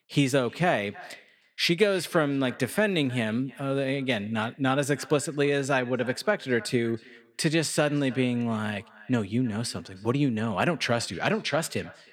he's okay she goes from like defending him uh, again not, not as explicitly as i would have expected her to to just suddenly being like no you know something what do you know i don't trust you i don't trust him